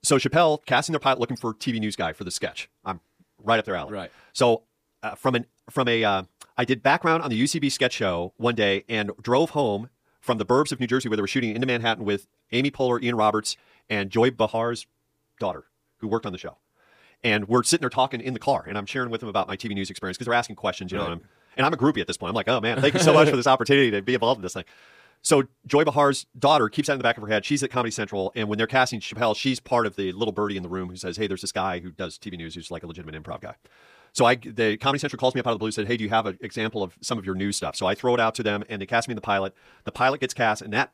So Chappelle casting their pilot, looking for TV news guy for the sketch. I'm right up their alley. Right. So uh, from an from a, uh, I did background on the UCB sketch show one day and drove home from the burbs of New Jersey where they were shooting into Manhattan with Amy Poehler, Ian Roberts, and Joy Bahars daughter who worked on the show and we're sitting there talking in the car and i'm sharing with them about my tv news experience because they're asking questions you right. know I'm? and i'm a groupie at this point i'm like oh man thank you so much for this opportunity to be involved in this thing so joy behar's daughter keeps that in the back of her head she's at comedy central and when they're casting chappelle she's part of the little birdie in the room who says hey there's this guy who does tv news who's like a legitimate improv guy so i the comedy central calls me up out of the blue said hey do you have an example of some of your new stuff so i throw it out to them and they cast me in the pilot the pilot gets cast and that